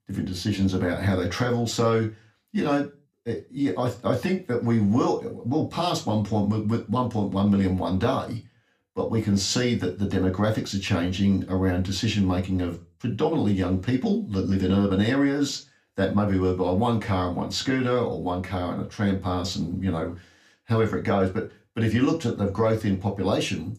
different decisions about how they travel so you know it, yeah I, th- I think that we will will pass one point 1.1 million one day but we can see that the demographics are changing around decision making of Predominantly young people that live in urban areas that maybe will buy one car and one scooter or one car and a tram pass and, you know, however it goes. But, but if you looked at the growth in population,